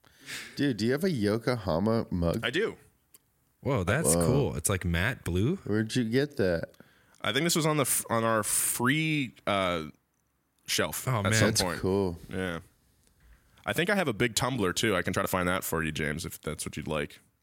Dude, do you have a Yokohama mug? I do. Whoa, that's Whoa. cool. It's like matte blue. Where'd you get that? I think this was on the f- on our free uh, shelf. Oh man, at some that's point. cool. Yeah, I think I have a big tumbler too. I can try to find that for you, James, if that's what you'd like.